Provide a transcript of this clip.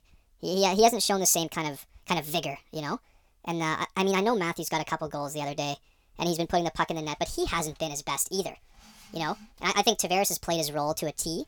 he, he he hasn't shown the same kind of kind of vigor you know and uh I, I mean i know matthew's got a couple goals the other day and he's been putting the puck in the net but he hasn't been his best either you know and i, I think Tavares has played his role to a t